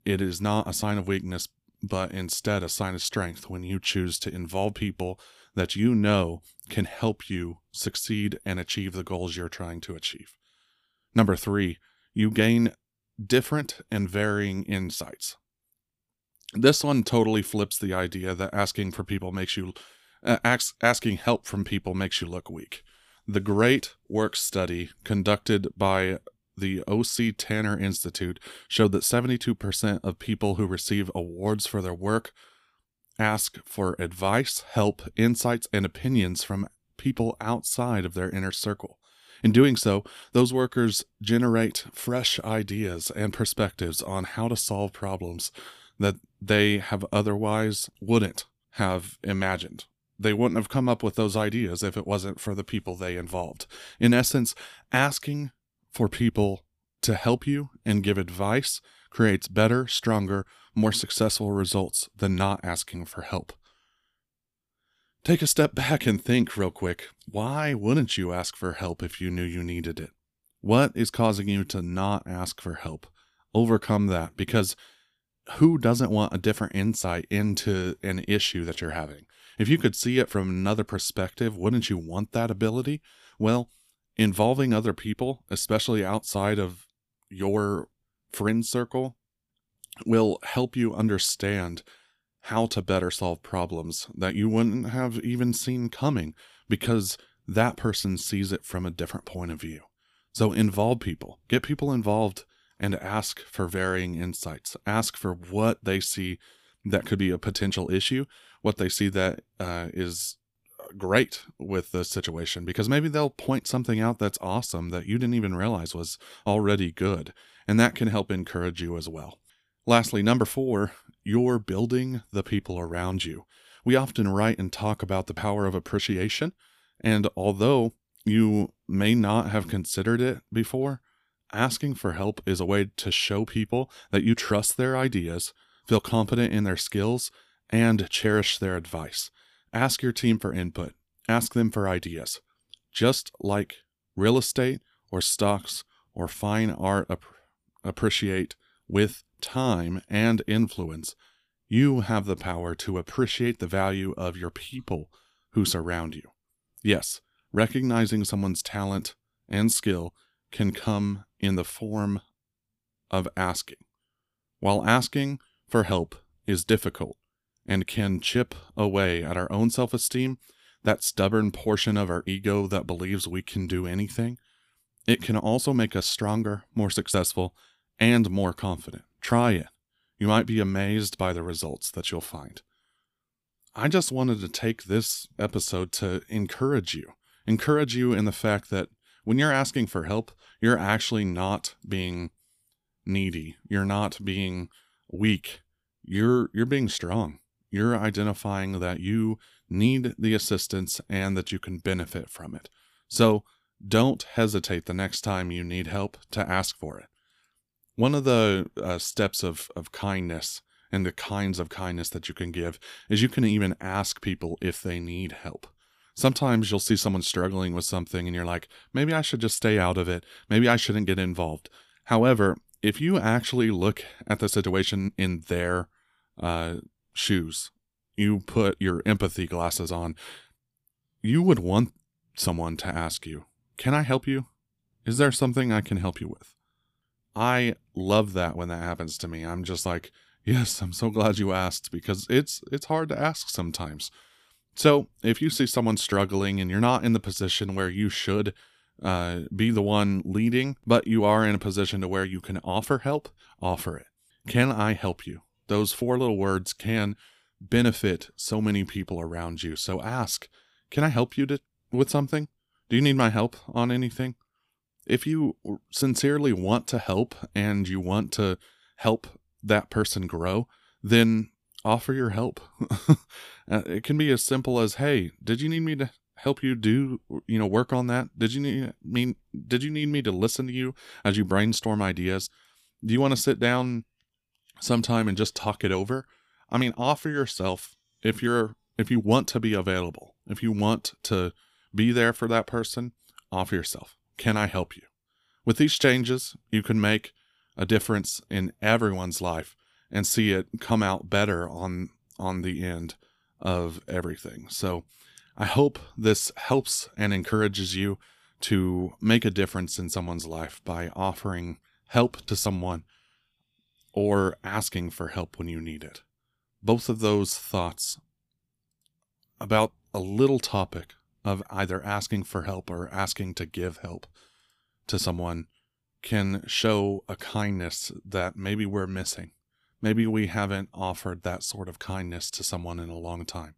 It is not a sign of weakness, but instead a sign of strength when you choose to involve people that you know can help you succeed and achieve the goals you're trying to achieve. Number 3, you gain different and varying insights. This one totally flips the idea that asking for people makes you uh, ask, asking help from people makes you look weak. The Great Work Study conducted by the O.C. Tanner Institute showed that 72% of people who receive awards for their work ask for advice, help, insights, and opinions from people outside of their inner circle. In doing so, those workers generate fresh ideas and perspectives on how to solve problems that they have otherwise wouldn't have imagined. They wouldn't have come up with those ideas if it wasn't for the people they involved. In essence, asking for people to help you and give advice creates better, stronger, more successful results than not asking for help. Take a step back and think real quick. Why wouldn't you ask for help if you knew you needed it? What is causing you to not ask for help? Overcome that because who doesn't want a different insight into an issue that you're having? If you could see it from another perspective, wouldn't you want that ability? Well, involving other people, especially outside of your friend circle, will help you understand how to better solve problems that you wouldn't have even seen coming because that person sees it from a different point of view. So, involve people, get people involved, and ask for varying insights. Ask for what they see that could be a potential issue. What they see that uh, is great with the situation, because maybe they'll point something out that's awesome that you didn't even realize was already good. And that can help encourage you as well. Lastly, number four, you're building the people around you. We often write and talk about the power of appreciation. And although you may not have considered it before, asking for help is a way to show people that you trust their ideas, feel confident in their skills. And cherish their advice. Ask your team for input. Ask them for ideas. Just like real estate or stocks or fine art app- appreciate with time and influence, you have the power to appreciate the value of your people who surround you. Yes, recognizing someone's talent and skill can come in the form of asking. While asking for help is difficult, and can chip away at our own self-esteem that stubborn portion of our ego that believes we can do anything it can also make us stronger more successful and more confident try it you might be amazed by the results that you'll find i just wanted to take this episode to encourage you encourage you in the fact that when you're asking for help you're actually not being needy you're not being weak you're you're being strong you're identifying that you need the assistance and that you can benefit from it. So don't hesitate the next time you need help to ask for it. One of the uh, steps of, of kindness and the kinds of kindness that you can give is you can even ask people if they need help. Sometimes you'll see someone struggling with something and you're like, maybe I should just stay out of it. Maybe I shouldn't get involved. However, if you actually look at the situation in their uh, shoes you put your empathy glasses on you would want someone to ask you can i help you is there something i can help you with i love that when that happens to me i'm just like yes i'm so glad you asked because it's it's hard to ask sometimes so if you see someone struggling and you're not in the position where you should uh, be the one leading but you are in a position to where you can offer help offer it can i help you those four little words can benefit so many people around you so ask can i help you to, with something do you need my help on anything if you sincerely want to help and you want to help that person grow then offer your help it can be as simple as hey did you need me to help you do you know work on that did you need me did you need me to listen to you as you brainstorm ideas do you want to sit down sometime and just talk it over. I mean offer yourself if you're if you want to be available. If you want to be there for that person, offer yourself. Can I help you? With these changes, you can make a difference in everyone's life and see it come out better on on the end of everything. So, I hope this helps and encourages you to make a difference in someone's life by offering help to someone or asking for help when you need it both of those thoughts about a little topic of either asking for help or asking to give help to someone can show a kindness that maybe we're missing maybe we haven't offered that sort of kindness to someone in a long